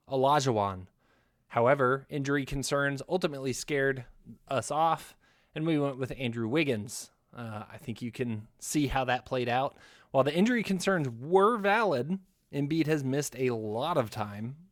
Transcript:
Olajuwon. However, injury concerns ultimately scared us off, and we went with Andrew Wiggins. Uh, I think you can see how that played out. While the injury concerns were valid, Embiid has missed a lot of time